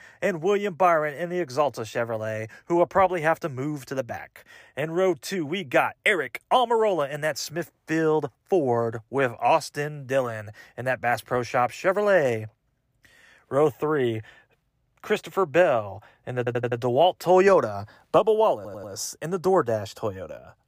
and William Byron in the Exalta Chevrolet, who will probably have to move to the back. In row two, we got Eric Almarola in that Smithfield Ford with Austin Dillon in that Bass Pro Shop Chevrolet. Row three, Christopher Bell in the DeWalt Toyota, Bubba Wallace in the DoorDash Toyota